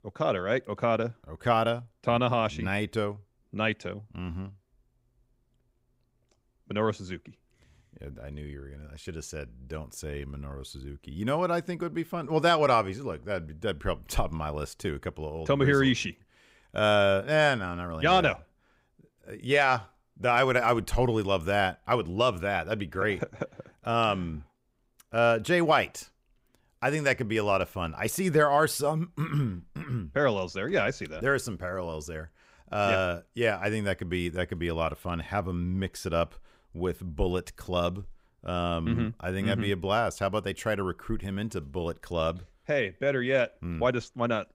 Okada, right? Okada. Okada. Tanahashi. Naito. Naito. Mm-hmm. Minoru Suzuki. Yeah, I knew you were going to. I should have said, don't say Minoru Suzuki. You know what I think would be fun? Well, that would obviously look. That'd be, that'd be probably top of my list, too. A couple of old. Tomohiro Ishii. Uh, eh, no, not really. Yano. Not uh, yeah. Yeah i would I would totally love that I would love that that'd be great um, uh, Jay white I think that could be a lot of fun I see there are some parallels there yeah I see that there are some parallels there uh yeah. yeah I think that could be that could be a lot of fun have him mix it up with bullet club um, mm-hmm. I think mm-hmm. that'd be a blast how about they try to recruit him into bullet club hey better yet mm. why just why not